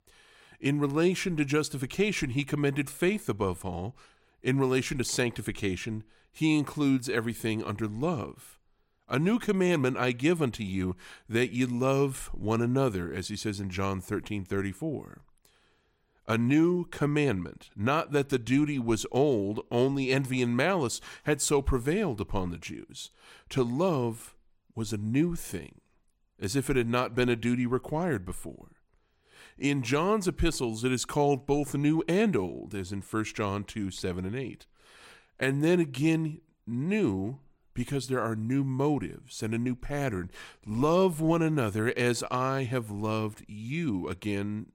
In relation to justification, he commended faith above all. In relation to sanctification, he includes everything under love a new commandment i give unto you that ye love one another as he says in john thirteen thirty four a new commandment not that the duty was old only envy and malice had so prevailed upon the jews to love was a new thing as if it had not been a duty required before in john's epistles it is called both new and old as in first john two seven and eight and then again new because there are new motives and a new pattern love one another as i have loved you again